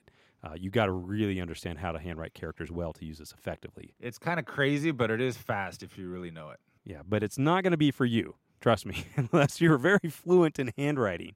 uh, you've got to really understand how to handwrite characters well to use this effectively it's kind of crazy but it is fast if you really know it yeah, but it's not going to be for you. Trust me, unless you're very fluent in handwriting,